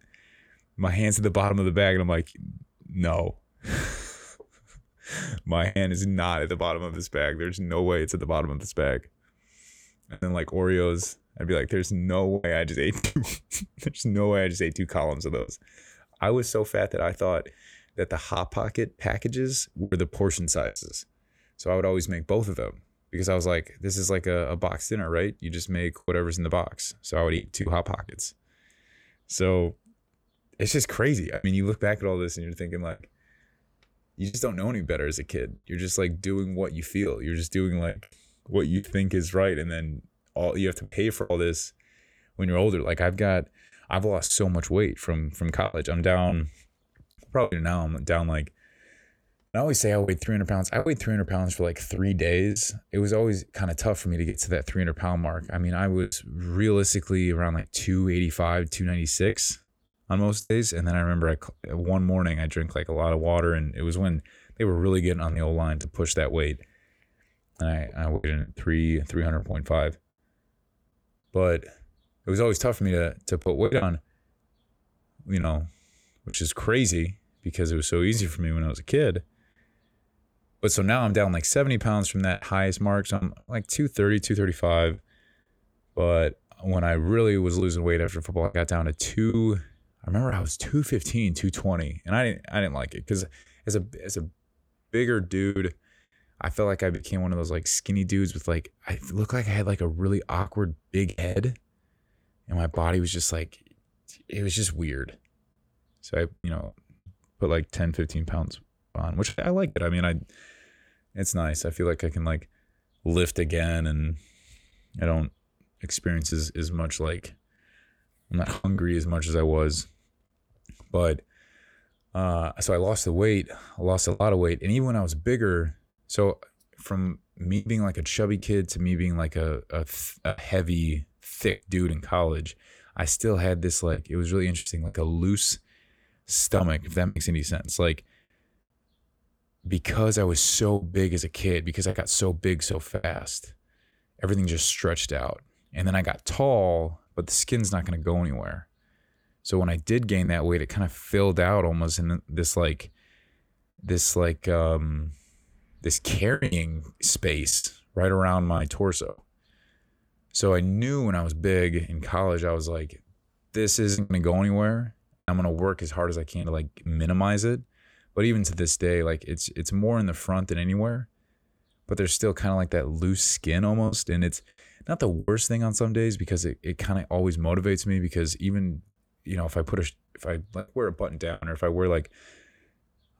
my hand's at the bottom of the bag, and I'm like, no, my hand is not at the bottom of this bag. There's no way it's at the bottom of this bag. And then, like Oreos, I'd be like, there's no way I just ate two. There's no way I just ate two columns of those. I was so fat that I thought that the Hot Pocket packages were the portion sizes. So I would always make both of them because I was like, this is like a, a box dinner, right? You just make whatever's in the box. So I would eat two Hot Pockets. So it's just crazy. I mean, you look back at all this and you're thinking, like, you just don't know any better as a kid. You're just like doing what you feel, you're just doing like, what you think is right and then all you have to pay for all this when you're older. like I've got I've lost so much weight from from college. I'm down probably now I'm down like, and I always say I weighed 300 pounds. I weighed 300 pounds for like three days. It was always kind of tough for me to get to that 300 pound mark. I mean I was realistically around like 285 296 on most days and then I remember I, one morning I drank like a lot of water and it was when they were really getting on the old line to push that weight. And I, I weighed in at three 300.5 but it was always tough for me to, to put weight on you know which is crazy because it was so easy for me when I was a kid but so now I'm down like 70 pounds from that highest mark so I'm like 230 235 but when I really was losing weight after football I got down to two I remember I was 215 220 and I didn't I didn't like it because as a as a bigger dude i felt like i became one of those like skinny dudes with like i looked like i had like a really awkward big head and my body was just like it was just weird so i you know put like 10 15 pounds on which i i like it i mean i it's nice i feel like i can like lift again and i don't experience as, as much like i'm not hungry as much as i was but uh so i lost the weight i lost a lot of weight and even when i was bigger so from me being like a chubby kid to me being like a a th- a heavy thick dude in college I still had this like it was really interesting like a loose stomach if that makes any sense like because I was so big as a kid because I got so big so fast everything just stretched out and then I got tall but the skin's not going to go anywhere so when I did gain that weight it kind of filled out almost in this like this like um this carrying space right around my torso so i knew when i was big in college i was like this isn't going to go anywhere and i'm going to work as hard as i can to like minimize it but even to this day like it's it's more in the front than anywhere but there's still kind of like that loose skin almost and it's not the worst thing on some days because it, it kind of always motivates me because even you know if i put a if i like wear a button down or if i wear like